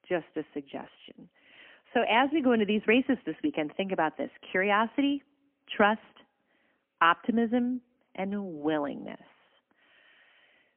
just a suggestion so as we go into these races this weekend think about this curiosity trust optimism and willingness.